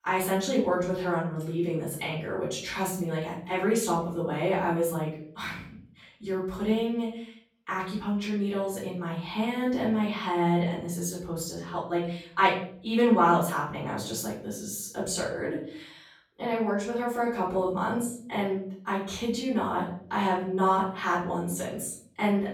I essentially worked with her on relieving this anger, which trust me, like at every stop of the way, I was like, You're putting acupuncture needles in my hand and my head. And this is supposed to help. Like, I even while it's happening, I was just like, this is absurd. And I worked with her for a couple of months. And I kid you not, I have not had one since. And